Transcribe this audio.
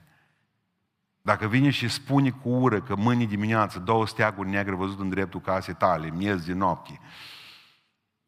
Dacă vine și spune cu ură că mâine dimineață două steaguri negre văzut în dreptul casei tale, miez din noapte,